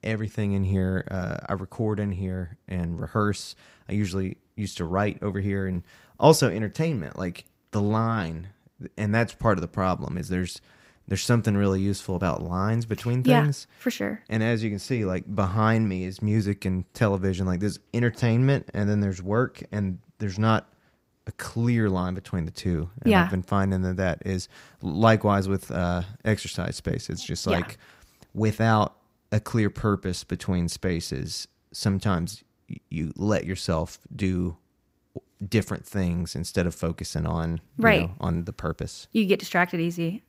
everything in here. Uh, I record in here and rehearse. I usually used to write over here and also entertainment, like the line. And that's part of the problem is there's there's something really useful about lines between things. Yeah, for sure. And as you can see, like behind me is music and television. Like there's entertainment and then there's work and there's not. A clear line between the two. and yeah. I've been finding that that is likewise with uh, exercise space. It's just like yeah. without a clear purpose between spaces, sometimes you let yourself do different things instead of focusing on you right know, on the purpose. You get distracted easy.